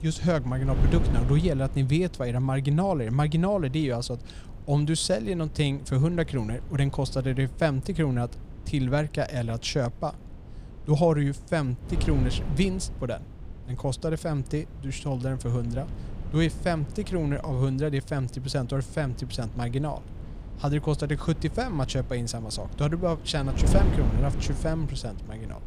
just högmarginalprodukterna och då gäller det att ni vet vad era marginaler är. Marginaler det är ju alltså att om du säljer någonting för 100 kronor och den kostade dig 50 kronor att tillverka eller att köpa. Då har du ju 50 kronors vinst på den. Den kostade 50, du sålde den för 100. Då är 50 kronor av 100 det är 50 procent. Då har du 50 marginal. Hade det kostat 75 att köpa in samma sak, då hade du bara tjänat 25 kronor. Du har haft 25 marginal.